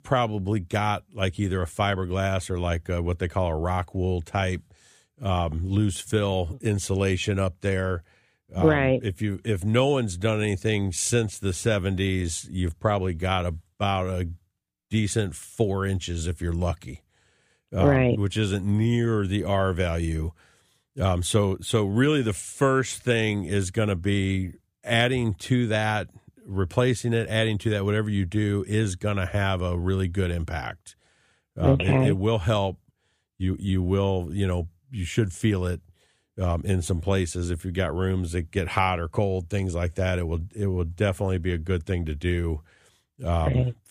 probably got like either a fiberglass or like a, what they call a rock wool type um, loose fill insulation up there um, right. If you if no one's done anything since the 70s, you've probably got about a decent four inches if you're lucky, um, right? Which isn't near the R value. Um, so so really, the first thing is going to be adding to that, replacing it, adding to that. Whatever you do is going to have a really good impact. Um, okay. it, it will help. You you will you know you should feel it. Um, in some places if you've got rooms that get hot or cold things like that it will it will definitely be a good thing to do um, right.